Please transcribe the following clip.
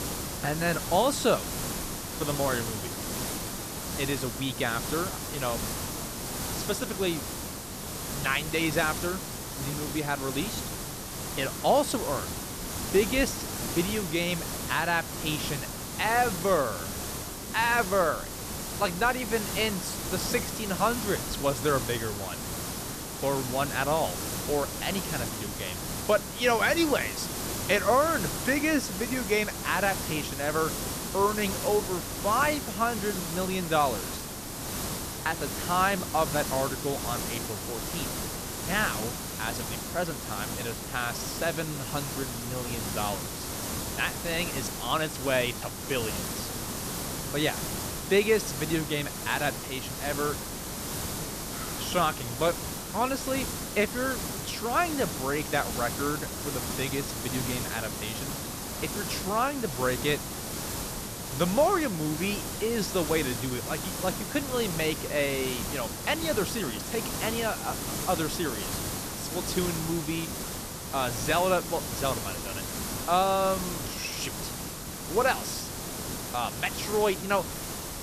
and then also for the Mario movie, it is a week after, you know, uh, specifically nine days after the movie had released, it also earned biggest video game adaptation ever, ever. Like, not even in the sixteen hundreds was there a bigger one or one at all or any kind of video game but you know anyways it earned biggest video game adaptation ever earning over 500 million dollars at the time of that article on April 14th now as of the present time it has passed 700 million dollars that thing is on its way to billions but yeah biggest video game adaptation ever shocking but Honestly, if you're trying to break that record for the biggest video game adaptation, if you're trying to break it, the Mario movie is the way to do it. Like, you, like you couldn't really make a you know any other series. Take any uh, other series, Splatoon movie, uh, Zelda. Well, Zelda might have done it. Um, shoot, what else? Uh, Metroid. You know,